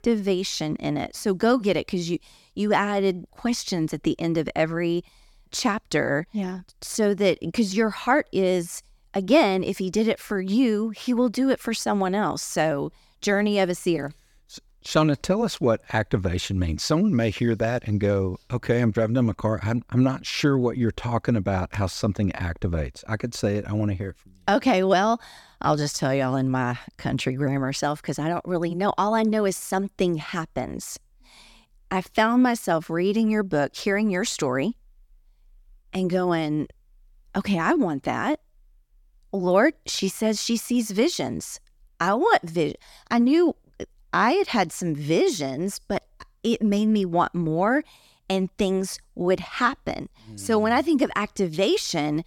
in it so go get it because you you added questions at the end of every chapter yeah so that because your heart is again if he did it for you he will do it for someone else so Journey of a seer. Shauna, tell us what activation means. Someone may hear that and go, "Okay, I'm driving in my car. I'm, I'm not sure what you're talking about. How something activates? I could say it. I want to hear it from you." Okay, well, I'll just tell y'all in my country grammar self because I don't really know. All I know is something happens. I found myself reading your book, hearing your story, and going, "Okay, I want that." Lord, she says she sees visions. I want vision. I knew I had had some visions, but it made me want more and things would happen. Mm. So, when I think of activation,